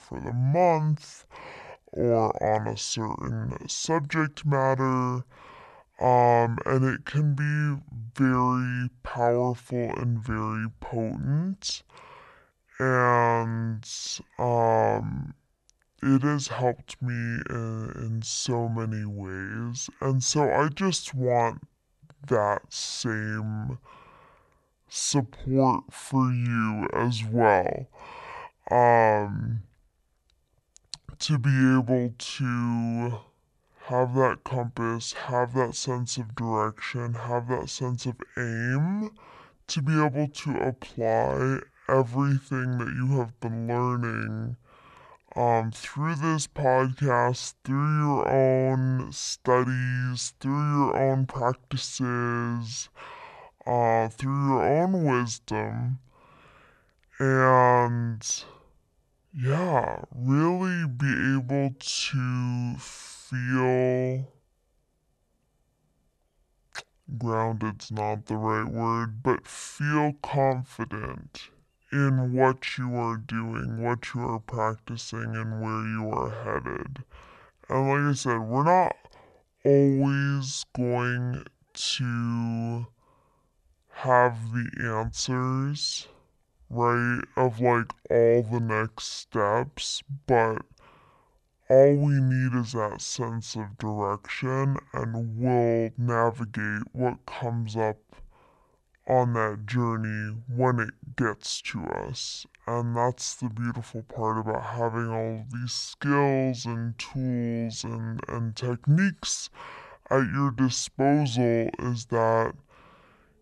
for the month or on a certain subject matter. Um and it can be very powerful and very potent and um it has helped me in, in so many ways. And so I just want that same support for you as well um, to be able to have that compass have that sense of direction have that sense of aim to be able to apply everything that you have been learning um, through this podcast through your own studies through your own practices uh, through your own wisdom and yeah really be able to feel grounded's not the right word but feel confident in what you are doing, what you are practicing, and where you are headed. And like I said, we're not always going to have the answers, right? Of like all the next steps, but all we need is that sense of direction, and we'll navigate what comes up on that journey when it gets to us. And that's the beautiful part about having all of these skills and tools and, and techniques at your disposal is that.